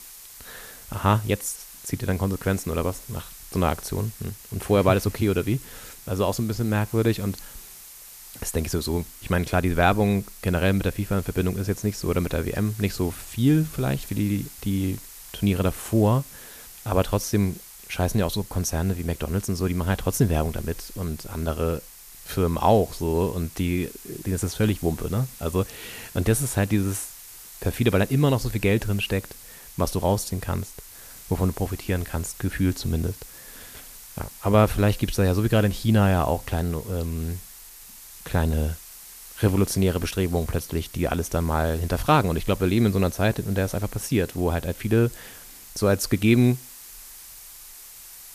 aha jetzt zieht ihr dann Konsequenzen oder was nach so einer Aktion und vorher war alles okay oder wie also auch so ein bisschen merkwürdig und das denke ich so so Ich meine, klar, diese Werbung generell mit der FIFA in Verbindung ist jetzt nicht so oder mit der WM nicht so viel vielleicht wie die Turniere davor. Aber trotzdem scheißen ja auch so Konzerne wie McDonalds und so, die machen halt trotzdem Werbung damit. Und andere Firmen auch so. Und die, denen ist das völlig Wumpe, ne? Also, und das ist halt dieses perfide, weil da immer noch so viel Geld drin steckt, was du rausziehen kannst, wovon du profitieren kannst, Gefühl zumindest. Ja, aber vielleicht gibt es da ja, so wie gerade in China ja auch kleinen... Ähm, kleine revolutionäre Bestrebungen plötzlich, die alles dann mal hinterfragen. Und ich glaube, wir leben in so einer Zeit, in der es einfach passiert, wo halt viele so als gegeben